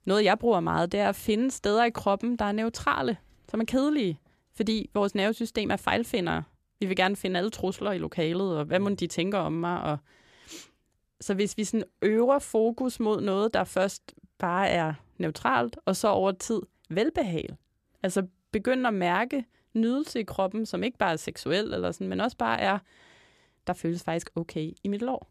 noget jeg bruger meget, det er at finde steder i kroppen, der er neutrale, som er kedelige. Fordi vores nervesystem er fejlfindere. Vi vil gerne finde alle trusler i lokalet, og hvad ja. må de tænker om mig? Og... Så hvis vi sådan øver fokus mod noget, der først bare er neutralt, og så over tid velbehag. Altså begynde at mærke nydelse i kroppen, som ikke bare er seksuel, eller sådan, men også bare er, der føles faktisk okay i mit ja.